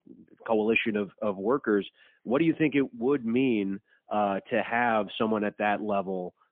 coalition of, of workers what do you think it would mean uh, to have someone at that level